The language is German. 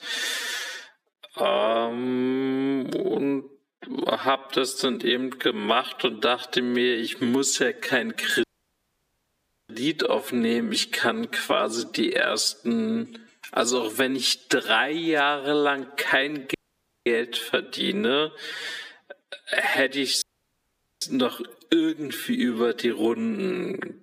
ähm, und habe das dann eben gemacht und dachte mir, ich muss ja keinen Kredit aufnehmen. Ich kann quasi die ersten, also auch wenn ich drei Jahre lang kein Geld verdiene hätte ich es noch irgendwie über die Runden